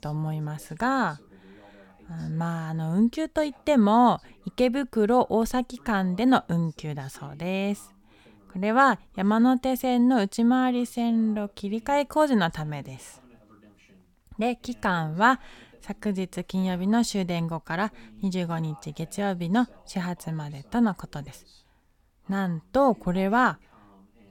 と思いますが、うん、まあ、あの運休といっても池袋大崎間での運休だそうです。これは山手線の内回り線路切り替え工事のためです。で、期間は？昨日金曜日の終電後から25日月曜日の始発までとのことですなんとこれは